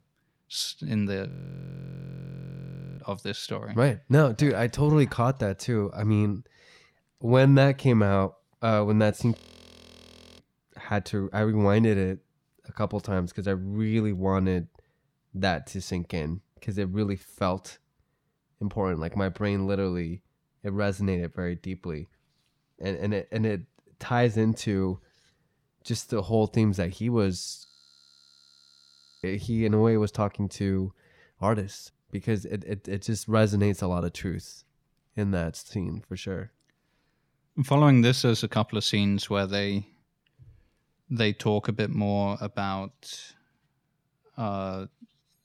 in the it of this story right no dude i totally caught that too i mean when that came out, uh, when that scene had to. I rewinded it a couple times because I really wanted that to sink in because it really felt important. Like my brain literally, it resonated very deeply, and and it and it ties into just the whole themes that he was right. He in a way was talking to artists because it it, it just resonates a lot of truth in that scene for sure. Following this, there's a couple of scenes where they they talk a bit more about uh,